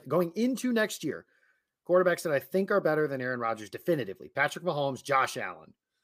going into next year, quarterbacks that I think are better than Aaron Rodgers, definitively. Patrick Mahomes, Josh Allen.